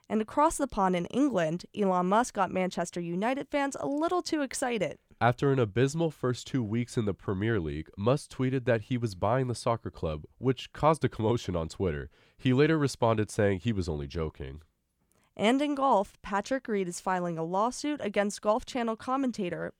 And across the pond in England, Elon Musk got Manchester United fans a little too excited. After an abysmal first two weeks in the Premier League, Musk tweeted that he was buying the soccer club, which caused a commotion on Twitter. He later responded saying he was only joking. And in golf, Patrick Reed is filing a lawsuit against Golf Channel commentator